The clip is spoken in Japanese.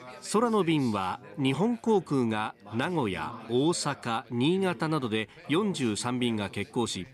空の便は日本航空が名古屋、大阪、新潟などで43便が欠航し